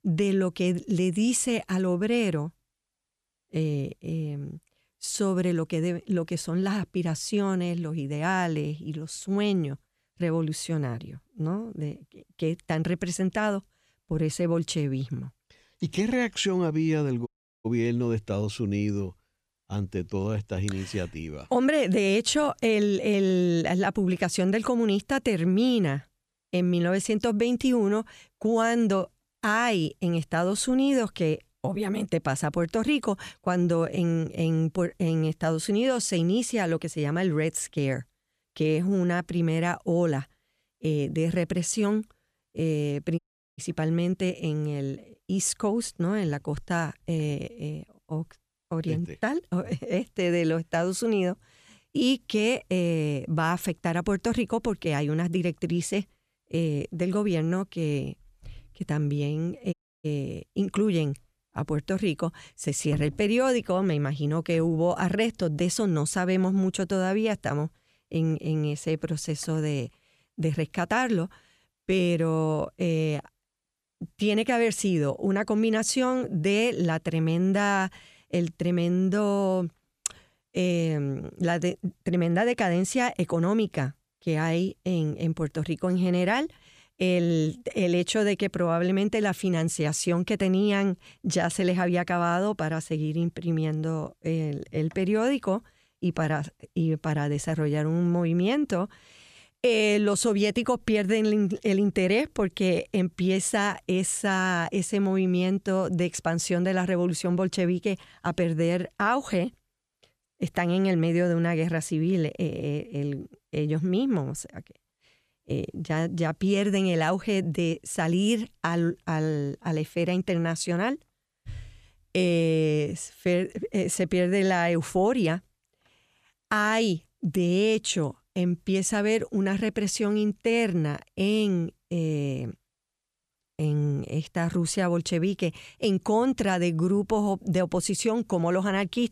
de lo que le dice al obrero eh, eh, sobre lo que, debe, lo que son las aspiraciones, los ideales y los sueños revolucionarios ¿no? de, que, que están representados por ese bolchevismo. ¿Y qué reacción había del gobierno de Estados Unidos ante todas estas iniciativas? Hombre, de hecho, el, el, la publicación del comunista termina en 1921, cuando hay en Estados Unidos, que obviamente pasa a Puerto Rico, cuando en, en, en Estados Unidos se inicia lo que se llama el Red Scare, que es una primera ola eh, de represión, eh, principalmente en el East Coast, ¿no? en la costa eh, eh, oriental este. Este de los Estados Unidos, y que eh, va a afectar a Puerto Rico porque hay unas directrices. Eh, del gobierno que, que también eh, incluyen a Puerto Rico. Se cierra el periódico, me imagino que hubo arrestos, de eso no sabemos mucho todavía, estamos en, en ese proceso de, de rescatarlo, pero eh, tiene que haber sido una combinación de la tremenda, el tremendo, eh, la de, tremenda decadencia económica que hay en, en Puerto Rico en general. El, el hecho de que probablemente la financiación que tenían ya se les había acabado para seguir imprimiendo el, el periódico y para, y para desarrollar un movimiento. Eh, los soviéticos pierden el, el interés porque empieza esa, ese movimiento de expansión de la revolución bolchevique a perder auge. Están en el medio de una guerra civil eh, eh, el, ellos mismos. O sea que, eh, ya, ya pierden el auge de salir al, al, a la esfera internacional, eh, se pierde la euforia. Hay, de hecho, empieza a haber una represión interna en, eh, en esta Rusia bolchevique en contra de grupos de oposición como los